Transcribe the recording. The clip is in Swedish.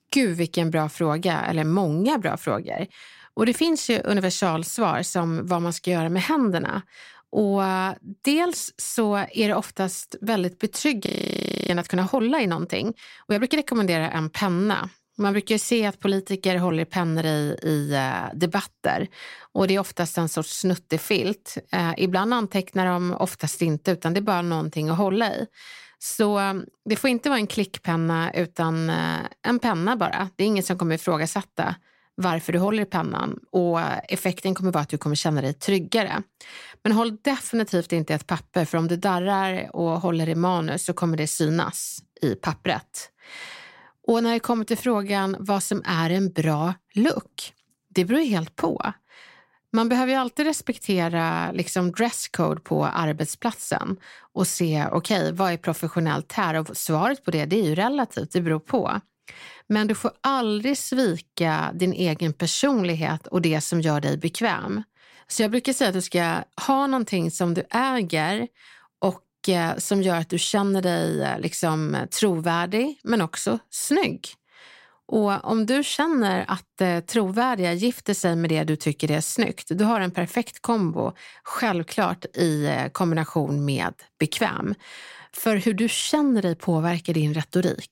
Gud, vilken bra fråga. Eller många bra frågor. Och Det finns ju universalsvar som vad man ska göra med händerna. Och dels så är det oftast väldigt betryggande att kunna hålla i någonting. Och Jag brukar rekommendera en penna. Man brukar se att politiker håller pennor i, i äh, debatter och det är oftast en sorts snuttefilt. Äh, ibland antecknar de, oftast inte, utan det är bara någonting att hålla i. Så äh, det får inte vara en klickpenna, utan äh, en penna bara. Det är ingen som kommer ifrågasätta varför du håller i pennan och äh, effekten kommer vara att du kommer känna dig tryggare. Men håll definitivt inte i ett papper, för om du darrar och håller i manus så kommer det synas i pappret. Och när det kommer till frågan vad som är en bra look, det beror helt på. Man behöver ju alltid respektera liksom, dresscode på arbetsplatsen och se, okej, okay, vad är professionellt här? Och svaret på det, det är ju relativt, det beror på. Men du får aldrig svika din egen personlighet och det som gör dig bekväm. Så jag brukar säga att du ska ha någonting som du äger som gör att du känner dig liksom trovärdig men också snygg. Och om du känner att trovärdiga gifter sig med det du tycker är snyggt, du har en perfekt kombo, självklart i kombination med bekväm. För hur du känner dig påverkar din